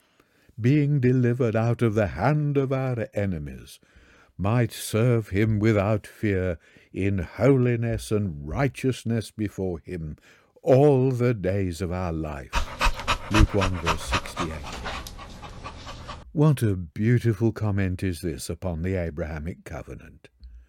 being delivered out of the hand of our enemies, might serve him without fear in holiness and righteousness before him all the days of our life. Luke 1:68. What a beautiful comment is this upon the Abrahamic covenant!